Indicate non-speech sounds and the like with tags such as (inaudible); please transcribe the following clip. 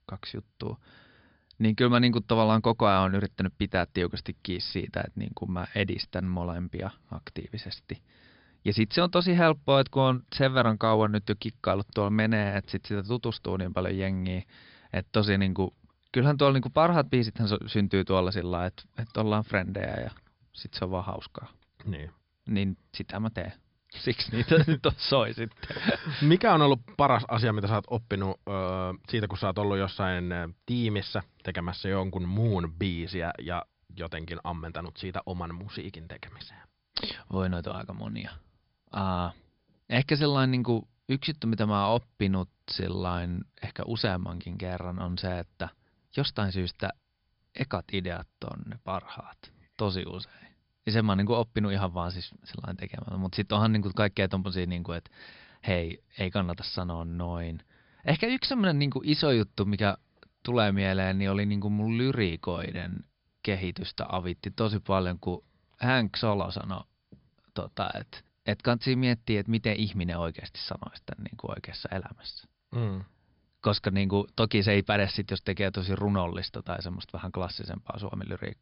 kaksi juttua. Niin kyllä, mä niin kuin, tavallaan koko ajan olen yrittänyt pitää tiukasti kiinni siitä, että niin kuin, mä edistän molempia aktiivisesti. Ja sit se on tosi helppoa, että kun on sen verran kauan nyt jo kikkailut tuolla menee, että sit sitä tutustuu niin paljon jengiä. että tosi niin kuin, kyllähän tuolla niin kuin, parhaat piisithan syntyy tuolla sillä että että ollaan frendejä ja sit se on vaan hauskaa. Niin, niin sitä mä teen. Siksi niitä nyt soi sitten. (laughs) Mikä on ollut paras asia, mitä sä oot oppinut siitä, kun sä oot ollut jossain tiimissä tekemässä jonkun muun biisiä ja jotenkin ammentanut siitä oman musiikin tekemiseen? Voi noita on aika monia. Uh, ehkä sellainen niin yksitty, mitä mä oon oppinut sellain ehkä useammankin kerran on se, että jostain syystä ekat ideat on ne parhaat. Tosi usein. Ja sen mä oon niin kuin oppinut ihan vaan siis sellain tekemällä. Mutta sitten onhan niin kuin kaikkea tomposia niin kuin, että hei, ei kannata sanoa noin. Ehkä yksi sellainen niin kuin iso juttu, mikä tulee mieleen, niin oli niin kuin mun lyrikoiden kehitystä avitti tosi paljon, kun Hank Solo sanoi, että miettiä, että miten ihminen oikeasti sanoisi tämän oikeassa elämässä. Mm koska niin kuin, toki se ei päde sitten, jos tekee tosi runollista tai semmoista vähän klassisempaa Suomen